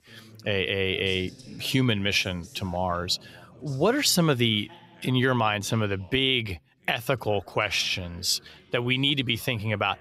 a a, a human mission to Mars. What are some of the in your mind, some of the big Ethical questions that we need to be thinking about